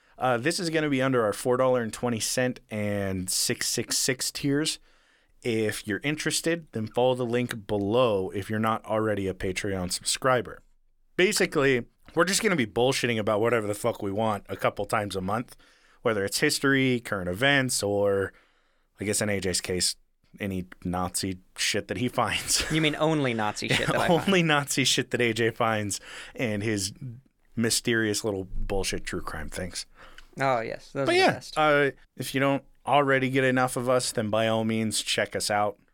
Uh, this is going to be under our $4.20 and 666 tiers. If you're interested, then follow the link below if you're not already a Patreon subscriber. Basically, we're just going to be bullshitting about whatever the fuck we want a couple times a month whether it's history current events or i guess in aj's case any nazi shit that he finds you mean only nazi shit yeah, that only I find. nazi shit that aj finds and his mysterious little bullshit true crime things oh yes Those but are yes yeah. i uh, if you don't already get enough of us then by all means check us out